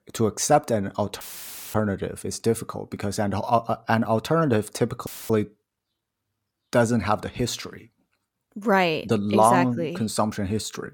to accept an alternative is difficult because an, uh, an alternative typically doesn't have the history right the long exactly. consumption history